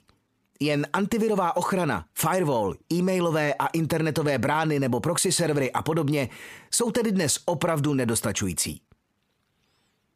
Jen antivirová ochrana, firewall, e-mailové a internetové brány nebo proxy servery a podobně jsou tedy dnes opravdu nedostačující.